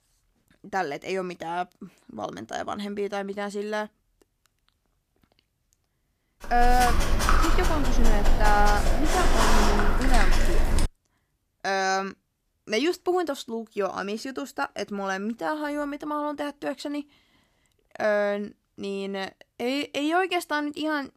Ö, ei ole mitään valmentajavanhempia tai mitään sillä. Sitten joku on kysynyt, että mikä on mun unelmatyö? Ö, mä just puhuin tuosta lukioamisjutusta, että mulla ei ole mitään hajua, mitä mä haluan tehdä työkseni niin ei, ei, oikeastaan nyt ihan,